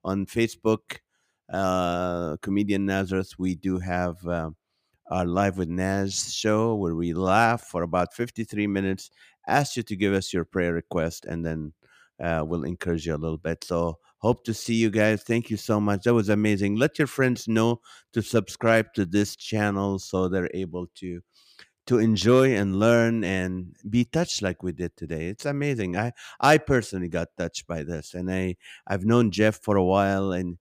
on Facebook, uh, comedian Nazareth. We do have uh, our live with Naz show where we laugh for about 53 minutes. Ask you to give us your prayer request, and then uh, we'll encourage you a little bit. So hope to see you guys. Thank you so much. That was amazing. Let your friends know to subscribe to this channel so they're able to to enjoy and learn and be touched like we did today. It's amazing. I I personally got touched by this and I I've known Jeff for a while and